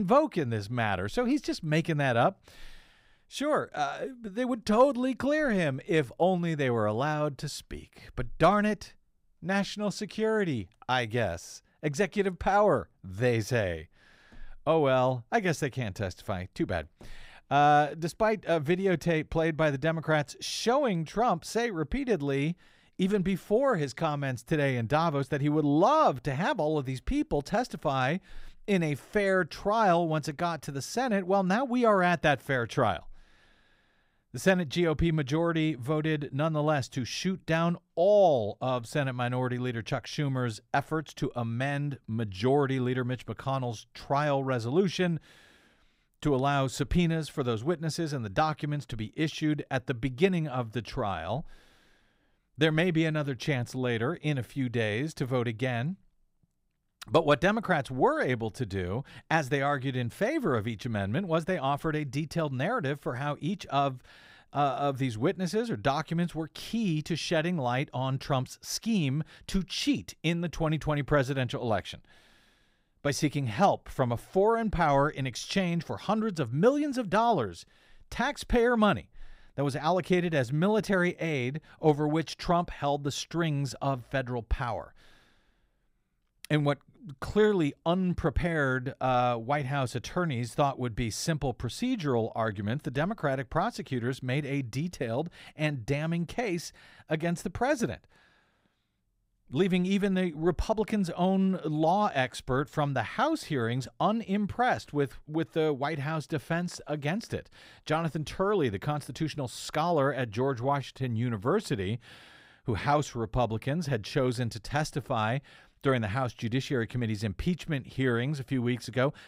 in this matter. So he's just making that up. Sure, uh, they would totally clear him if only they were allowed to speak. But darn it, national security, I guess. Executive power, they say. Oh, well, I guess they can't testify. Too bad. Uh, despite a videotape played by the Democrats showing Trump say repeatedly, even before his comments today in Davos, that he would love to have all of these people testify in a fair trial once it got to the Senate, well, now we are at that fair trial. The Senate GOP majority voted nonetheless to shoot down all of Senate Minority Leader Chuck Schumer's efforts to amend Majority Leader Mitch McConnell's trial resolution to allow subpoenas for those witnesses and the documents to be issued at the beginning of the trial. There may be another chance later in a few days to vote again. But what Democrats were able to do as they argued in favor of each amendment was they offered a detailed narrative for how each of uh, of these witnesses or documents were key to shedding light on Trump's scheme to cheat in the 2020 presidential election by seeking help from a foreign power in exchange for hundreds of millions of dollars taxpayer money that was allocated as military aid over which Trump held the strings of federal power and what clearly unprepared uh, White House attorneys thought would be simple procedural argument. The Democratic prosecutors made a detailed and damning case against the President, leaving even the Republicans' own law expert from the House hearings unimpressed with with the White House defense against it. Jonathan Turley, the constitutional scholar at George Washington University, who House Republicans had chosen to testify, during the House Judiciary Committee's impeachment hearings a few weeks ago,